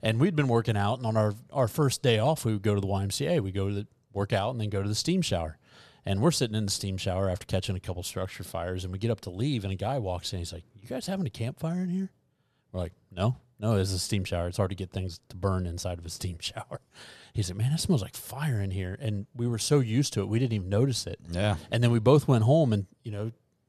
And we'd been working out, and on our, our first day off, we would go to the YMCA, we go to the workout and then go to the steam shower. And we're sitting in the steam shower after catching a couple structure fires, and we get up to leave, and a guy walks in. And he's like, "You guys having a campfire in here?" We're like, "No." No, it's a steam shower. It's hard to get things to burn inside of a steam shower. He said, "Man, it smells like fire in here. And we were so used to it, we didn't even notice it. Yeah, And then we both went home and you know,